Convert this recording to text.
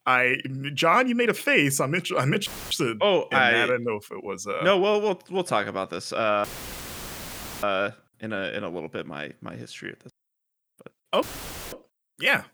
I, john you made a face i'm, intre- I'm interested oh in I, that. I don't know if it was uh no well we'll we'll talk about this uh, in a in a little bit my, my history of this but, oh yeah